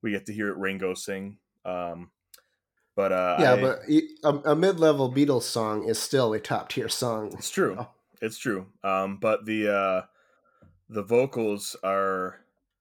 We get to hear it Ringo sing. Um, but uh, yeah, I, but a, a mid-level Beatles song is still a top-tier song. It's true. Oh. It's true. Um, but the uh, the vocals are.